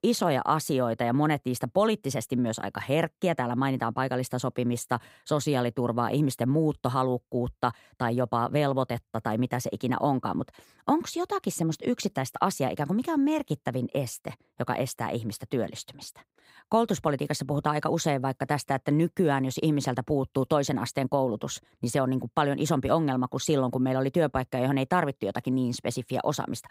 isoja asioita ja monet niistä poliittisesti myös aika herkkiä. Täällä mainitaan paikallista sopimista, sosiaaliturvaa, ihmisten muuttohalukkuutta tai jopa velvoitetta tai mitä se ikinä onkaan. Mutta onko jotakin semmoista yksittäistä asiaa, ikään kuin mikä on merkittävin este, joka estää ihmistä työllistymistä? Koulutuspolitiikassa puhutaan aika usein vaikka tästä, että nykyään jos ihmiseltä puuttuu toisen asteen koulutus, niin se on niin kuin paljon isompi ongelma kuin silloin, kun meillä oli työpaikka, johon ei tarvittu jotakin niin spesifiä osaamista.